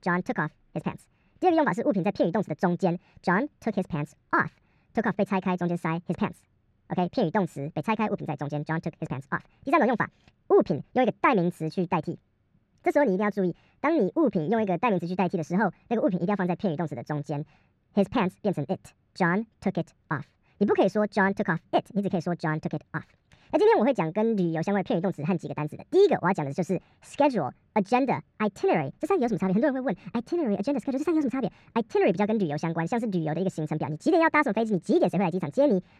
John took off his pants。第二个用法是物品在片语动词的中间。John took his pants off。took off 被拆开，中间塞 his pants。OK，片语动词被拆开，物品在中间。John took his pants off。第三种用法，物品用一个代名词去代替。这时候你一定要注意，当你物品用一个代名词去代替的时候，那个物品一定要放在片语动词的中间。His pants 变成 it，John took it off。你不可以说 John took off it，你只可以说 John took it off。那今天我会讲跟旅游相关的片语动词和几个单词的。第一个我要讲的就是 schedule、agenda、itinerary 这三个有什么差别？很多人会问 itinerary、agenda、schedule 这三个有什么差别？itinerary 比较跟旅游相关，像是旅游的一个行程表。你几点要搭什么飞机？你几点谁会来机场接你